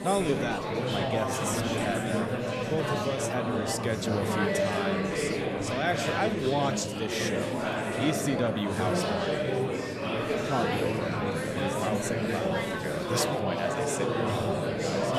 not only that but with my guests we had to, both of us had to reschedule a few times so i actually i watched this show ecw house party probably over a month ago i would say about a month ago at this point as i sit here talking to you guys